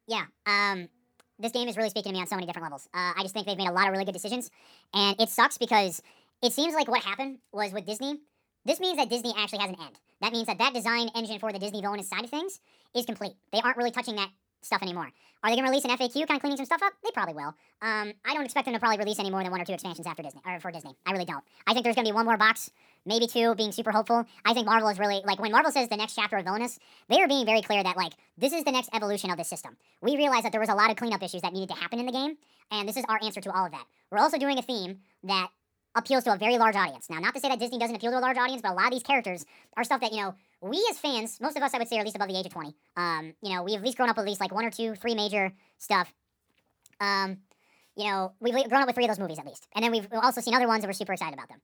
yeah um, this game is really speaking to me on so many different levels uh, i just think they've made a lot of really good decisions and it sucks because it seems like what happened was with disney this means that disney actually has an end that means that that design engine for the disney villainous side of things is complete they aren't really touching that stuff anymore. Are they gonna release an FAQ kind of cleaning some stuff up? They probably will. Um, I don't expect them to probably release any more than one or two expansions after Disney or for Disney. I really don't. I think there's gonna be one more box, maybe two, being super hopeful. I think Marvel is really like when Marvel says the next chapter of villainous, they are being very clear that like this is the next evolution of this system. We realized that there was a lot of cleanup issues that needed to happen in the game. And this is our answer to all of that. We're also doing a theme that appeals to a very large audience. Now, not to say that Disney doesn't appeal to a large audience, but a lot of these characters are stuff that you know. We as fans, most of us, I would say, are at least above the age of twenty. Um, you know, we've at least grown up with at least like one or two, three major stuff. Um, you know, we've grown up with three of those movies at least, and then we've also seen other ones that we're super excited about them.